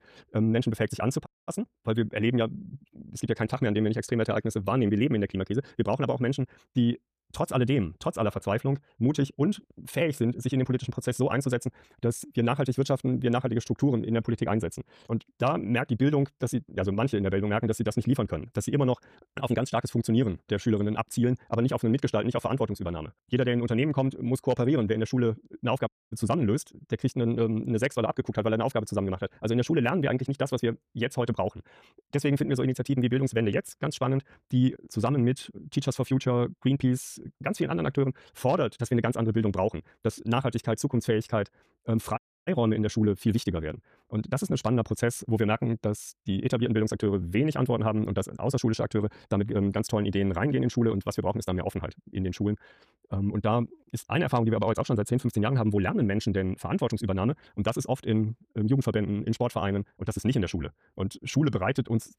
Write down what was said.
ähm, Menschen befähigt, sich anzupassen. Weil wir erleben ja, es gibt ja keinen Tag mehr, an dem wir nicht Extremwetterereignisse wahrnehmen. Wir leben in der Klimakrise. Wir brauchen aber auch Menschen, die trotz alledem, trotz aller Verzweiflung, mutig und fähig sind, sich in den politischen Prozess so einzusetzen, dass wir nachhaltig wirtschaften, wir nachhaltige Strukturen in der Politik einsetzen. Und da merkt die Bildung, dass sie, also manche in der Bildung merken, dass sie das nicht liefern können, dass sie immer noch auf ein ganz starkes Funktionieren der Schülerinnen abzielen, aber nicht auf einen Mitgestalten, nicht auf Verantwortungsübernahme. Jeder, der in ein Unternehmen kommt, muss kooperieren. Wer in der Schule eine Aufgabe zusammenlöst, der kriegt eine 6, weil er abgeguckt hat, weil er eine Aufgabe zusammen gemacht hat. Also in der Schule lernen wir eigentlich nicht das, was wir jetzt heute brauchen. Deswegen finden wir so Initiativen wie Bildungswende jetzt ganz spannend, die zusammen mit Teachers for Future, Greenpeace, ganz vielen anderen Akteuren fordert, dass wir eine ganz andere Bildung brauchen, dass Nachhaltigkeit, Zukunftsfähigkeit, Freiräume in der Schule viel wichtiger werden. Und das ist ein spannender Prozess, wo wir merken, dass die etablierten Bildungsakteure wenig Antworten haben und dass außerschulische Akteure da mit ähm, ganz tollen Ideen reingehen in Schule. Und was wir brauchen, ist da mehr Offenheit in den Schulen. Ähm, und da ist eine Erfahrung, die wir aber auch jetzt auch schon seit 10, 15 Jahren haben, wo lernen Menschen denn Verantwortungsübernahme? Und das ist oft in, in Jugendverbänden, in Sportvereinen und das ist nicht in der Schule. Und Schule bereitet uns